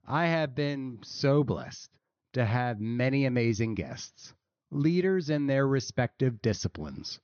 I have been so blessed to have many amazing guests, leaders in their respective disciplines,